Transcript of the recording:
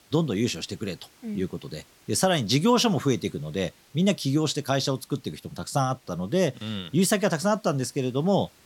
、どんどん融資をしてくれということで、うん、でさらに事業所も増えていくので、みんな起業して会社を作っていく人もたくさんあったので、融資先はたくさんあったんですけれども